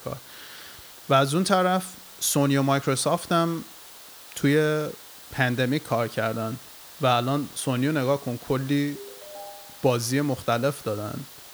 کار و از اون طرف سونی و مایکروسافت هم توی پندمی کار کردن و الان سونی نگاه کن کلی بازی مختلف دادن